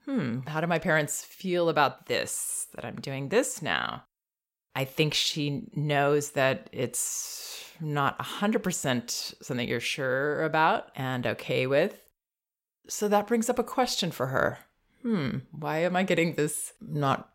hmm how do my parents feel about this that i'm doing this now i think she knows that it's not 100% something you're sure about and okay with so that brings up a question for her hmm why am i getting this not